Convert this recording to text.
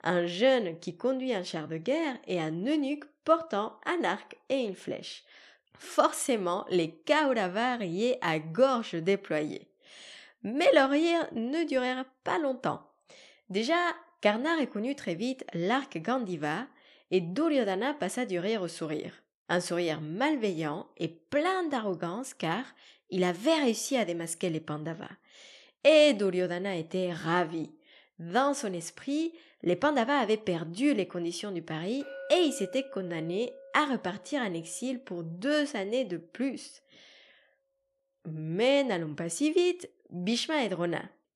un jeune qui conduit un char de guerre et un eunuque portant un arc et une flèche. Forcément, les Kauravas riaient à gorge déployée. Mais leur rire ne durèrent pas longtemps. Déjà, Karnar reconnut très vite l'arc Gandiva et Duryodhana passa du rire au sourire. Un sourire malveillant et plein d'arrogance car… Il avait réussi à démasquer les Pandavas. Et Duryodhana était ravi. Dans son esprit, les Pandavas avaient perdu les conditions du pari et ils s'étaient condamnés à repartir en exil pour deux années de plus. Mais n'allons pas si vite, Bhishma et Drona,